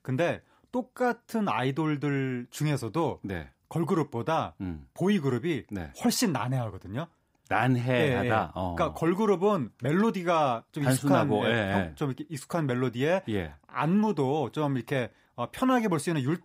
근데 똑같은 아이돌들 중에서도 네. 걸그룹보다 음. 보이그룹이 네. 훨씬 난해하거든요. 난해하다. 예, 어. 그러니까 걸그룹은 멜로디가 좀익숙하고좀 예. 익숙한 멜로디에 예. 안무도 좀 이렇게 편하게 볼수 있는